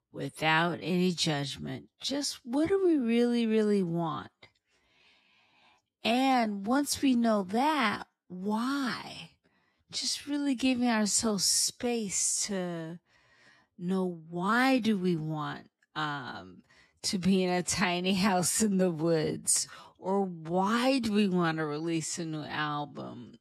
without any judgment? Just what do we really really want? and once we know that why just really giving ourselves space to know why do we want um, to be in a tiny house in the woods or why do we want to release a new album